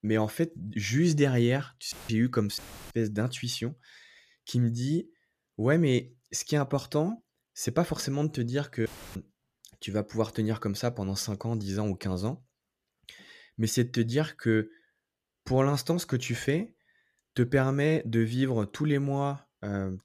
mais en fait, juste derrière, tu j'ai eu comme espèce d'intuition qui me dit, ouais, mais ce qui est important... C'est pas forcément de te dire que euh, tu vas pouvoir tenir comme ça pendant 5 ans, 10 ans ou 15 ans. Mais c'est de te dire que pour l'instant, ce que tu fais te permet de vivre tous les mois